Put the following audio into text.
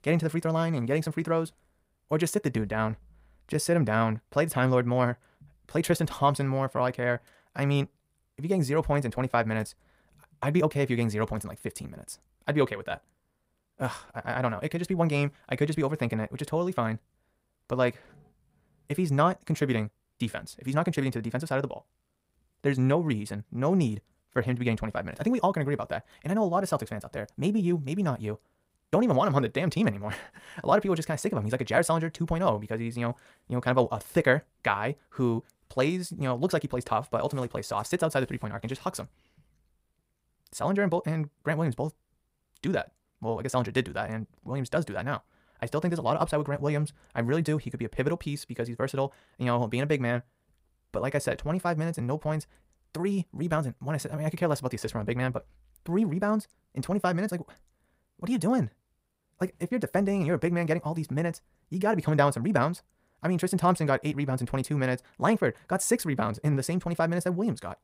getting to the free throw line and getting some free throws, or just sit the dude down. Just sit him down, play the Time Lord more, play Tristan Thompson more for all I care. I mean, if you're getting zero points in 25 minutes, I'd be okay if you're getting zero points in like 15 minutes. I'd be okay with that. Ugh, i I don't know it could just be one game. I could just be overthinking it, which is totally fine, but like, if he's not contributing defense, if he's not contributing to the defensive side of the ball, there's no reason, no need for him to be getting twenty five minutes. I think we all can agree about that, and I know a lot of Celtics fans out there, maybe you, maybe not you, don't even want him on the damn team anymore. A lot of people are just kind of sick of him. He's like a Jared Selinger 2.0 because he's, you know, you know, kind of a, a thicker guy who plays, you know, looks like he plays tough, but ultimately plays soft, sits outside the three point arc, and just hucks them. Selinger and Bo- and Grant Williams both do that. Well, I guess Selinger did do that, and Williams does do that now. I still think there's a lot of upside with Grant Williams i really do he could be a pivotal piece because he's versatile you know being a big man but like i said 25 minutes and no points three rebounds and one assist i mean i could care less about the assist from a big man but three rebounds in 25 minutes like what are you doing like if you're defending and you're a big man getting all these minutes you gotta be coming down with some rebounds I mean, Tristan Thompson got eight rebounds in twenty-two minutes. Langford got six rebounds in the same twenty-five minutes that Williams got,